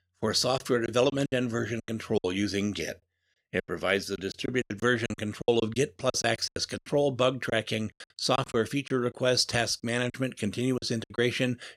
for software development and version control using git it provides the distributed version control of git plus access control bug tracking software feature requests task management continuous integration